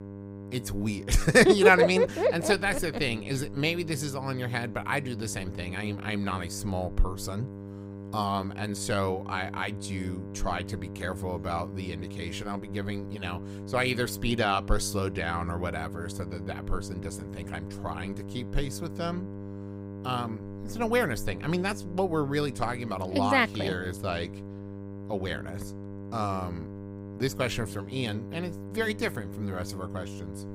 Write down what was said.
it's weird, you know what I mean. and so that's the thing is maybe this is all in your head, but I do the same thing. I'm am, I'm am not a small person, um, and so I I do try to be careful about the indication I'll be giving, you know. So I either speed up or slow down or whatever, so that that person doesn't think I'm trying to keep pace with them. Um, it's an awareness thing. I mean, that's what we're really talking about a lot exactly. here is like awareness. Um this question is from ian and it's very different from the rest of our questions